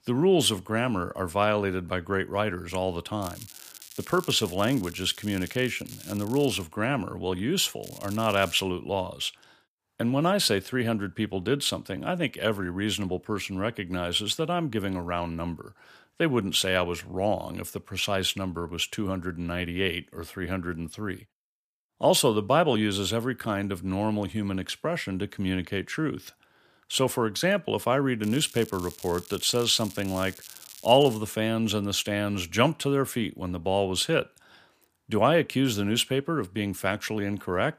The rules of grammar are violated by great writers all the time. The purpose of language is communication, and the rules of grammar, while useful, are not absolute laws. And when I say three hundred people did something, I think every reasonable person recognizes that I'm giving a round number. They wouldn't say I was wrong if the precise number was two hundred and ninety eight or three hundred and three. Also, the Bible uses every kind of normal human expression to communicate truth. So, for example, if I read a newspaper report that says something like, All of the fans in the stands jumped to their feet when the ball was hit, do I accuse the newspaper of being factually